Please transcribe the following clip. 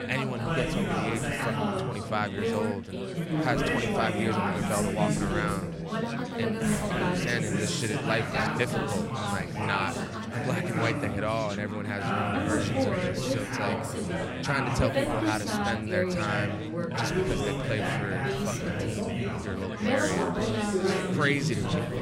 Anyone who gets over the age of fucking 25 years old and has 25 years under their belt of walking around and understanding this shit, life is difficult and like not a black and white thing at all. And everyone has their own versions of this. So it's like trying to tell people how to spend their time just because they play for the fucking team in your local area is crazy to me.